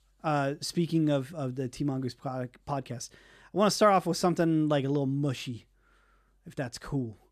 uh, speaking of of the Mongoose po- podcast, I want to start off with something like a little mushy, if that's cool.